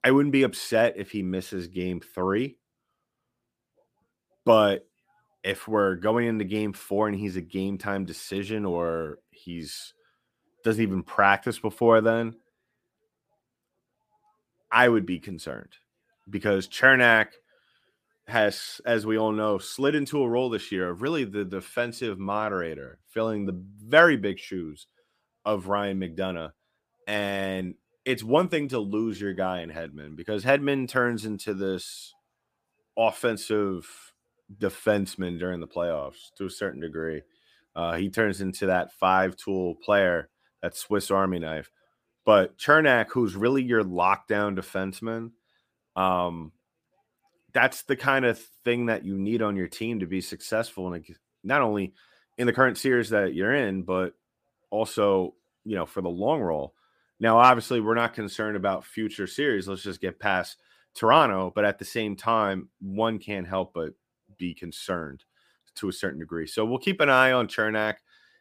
I wouldn't be upset if he misses game three. But if we're going into game four and he's a game time decision or he's doesn't even practice before then, I would be concerned because Chernak has as we all know slid into a role this year of really the defensive moderator filling the very big shoes of Ryan McDonough and it's one thing to lose your guy in Hedman because Hedman turns into this offensive defenseman during the playoffs to a certain degree. Uh, he turns into that five tool player that Swiss Army knife. But Chernak who's really your lockdown defenseman um that's the kind of thing that you need on your team to be successful. And not only in the current series that you're in, but also, you know, for the long roll. Now, obviously we're not concerned about future series. Let's just get past Toronto. But at the same time, one can't help but be concerned to a certain degree. So we'll keep an eye on Chernak.